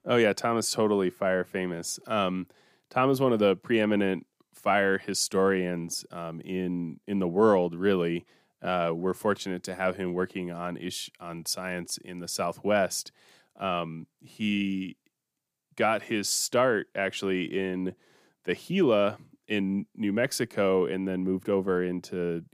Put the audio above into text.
Oh, yeah, Tom is totally fire famous um, Tom is one of the preeminent fire historians um, in in the world really uh, we're fortunate to have him working on ish on science in the southwest um, He got his start actually in the gila in new mexico and then moved over into